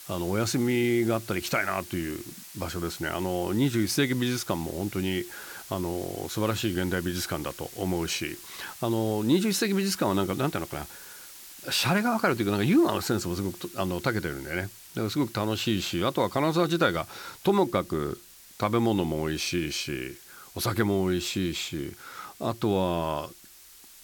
あのお休みがあったり行きたいなという場所ですね。あの21世紀美術館も本当にあの素晴らしい現代美術館だと思うしあの21世紀美術館は何ていうのかなシャレがわかるというかなんかユーマのセンスもすごくあのたけてるんだよね。だからすごく楽しいし、あとは金沢自体がともかく食べ物もおいしいし、お酒もおいしいし、あとは